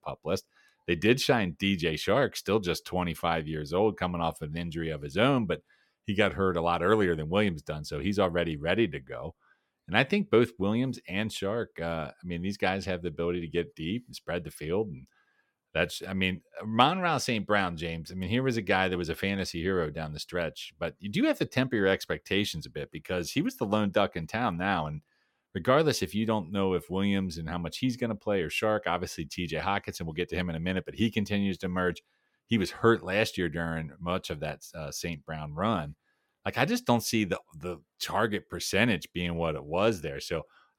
pup list. They did shine, DJ Shark, still just twenty-five years old, coming off of an injury of his own, but he got hurt a lot earlier than Williams done, so he's already ready to go. And I think both Williams and Shark—I uh, mean, these guys have the ability to get deep and spread the field and. That's I mean, Monroe St. Brown, James. I mean, here was a guy that was a fantasy hero down the stretch, but you do have to temper your expectations a bit because he was the lone duck in town now. And regardless, if you don't know if Williams and how much he's going to play or shark, obviously TJ Hockinson, we'll get to him in a minute, but he continues to merge. He was hurt last year during much of that uh, St. Brown run. Like, I just don't see the, the target percentage being what it was there. So